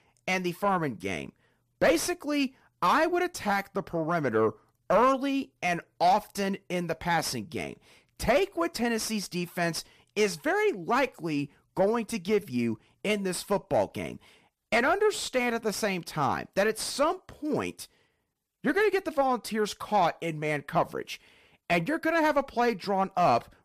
and the Furman game. Basically, I would attack the perimeter early and often in the passing game. Take what Tennessee's defense is very likely going to give you in this football game. And understand at the same time that at some point, you're going to get the volunteers caught in man coverage. And you're going to have a play drawn up